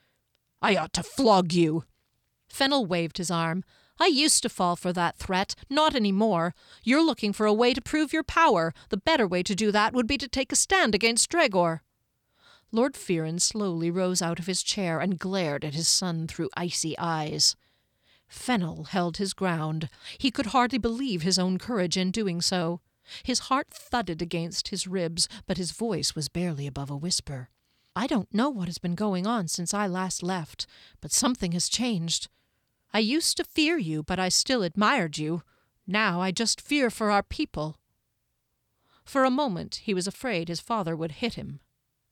I ought to flog you. Fennel waved his arm. I used to fall for that threat, not any more. You're looking for a way to prove your power. The better way to do that would be to take a stand against Dregor lord fearon slowly rose out of his chair and glared at his son through icy eyes fennel held his ground he could hardly believe his own courage in doing so his heart thudded against his ribs but his voice was barely above a whisper. i don't know what has been going on since i last left but something has changed i used to fear you but i still admired you now i just fear for our people for a moment he was afraid his father would hit him